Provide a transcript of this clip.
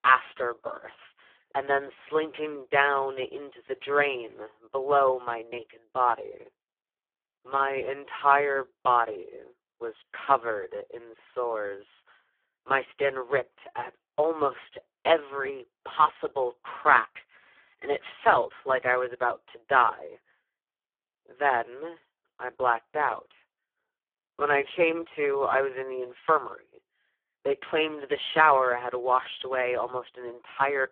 Afterbirth, and then slanting down into the drain below my naked body. My entire body was covered in sores. My skin ripped at almost every possible crack, and it felt like I was about to die. Then I blacked out. When I came to, I was in the infirmary. They claimed the shower had washed away almost an entire